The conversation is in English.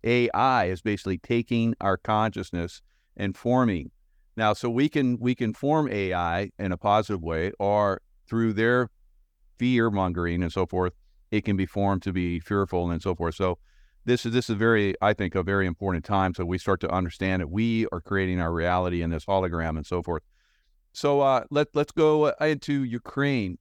AI is basically taking our consciousness and forming. Now, so we can we can form AI in a positive way, or through their fear mongering and so forth, it can be formed to be fearful and so forth. So. This is a this is very, I think, a very important time so we start to understand that we are creating our reality in this hologram and so forth. So uh, let, let's go into